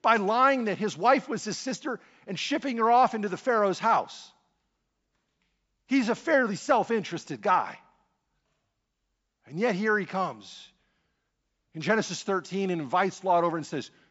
by lying that his wife was his sister and shipping her off into the Pharaoh's house. He's a fairly self interested guy. And yet here he comes in Genesis 13 and invites Lot over and says,